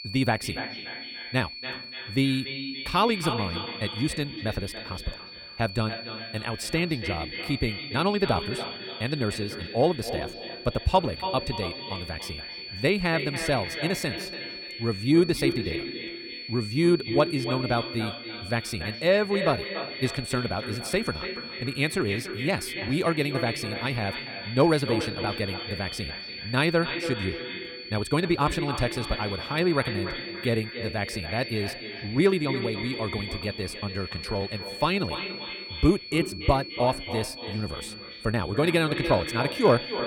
the vaccine. Now, the colleagues of mine at Houston Methodist Hospital have done an outstanding job keeping not only the doctors and the nurses and all of the staff, but the public up to date on the vaccine. They have themselves in a sense reviewed the safety data reviewed what is known about the vaccine and everybody is concerned about is it safe or not and the answer is yes we are getting the vaccine i have no reservation about getting the vaccine neither should you now it's going to be optional in texas but i would highly recommend Getting the vaccine. That is really the only way we are going to get this under control and finally boot its butt off this universe for now. We're going to get it under control. It's not a cure,